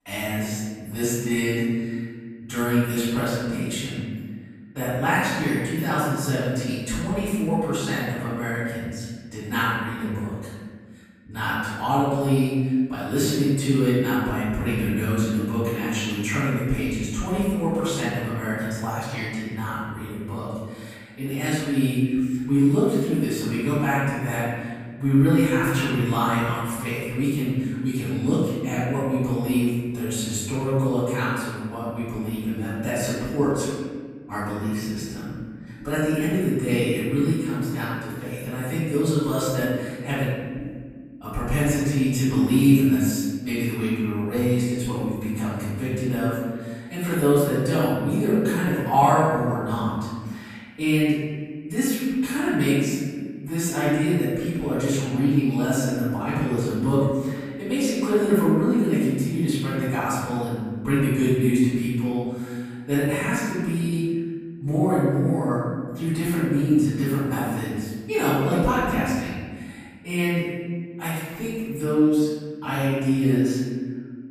as this did during this presentation. That last year, 2017, 24% of Americans did not read a book not audibly by listening to it not by putting their nose in a book and actually turning the pages 24% of americans last year did not read a book and as we we looked through this and we go back to that we really have to rely on faith we can we can look at what we believe there's historical accounts of what we believe and that that supports our belief system but at the end of the day, it really comes down to faith. And I think those of us that have a, a propensity to believe, and that's maybe the way we were raised, it's what we've become convicted of. And for those that don't, we either kind of are or we're not. And this kind of makes this idea that people are just reading less and the Bible is a book, it makes it clear that if we're really going to continue to spread the gospel and bring the good news to people, that it has to be more and more through different means and different methods, you know, like podcasting. And I think those ideas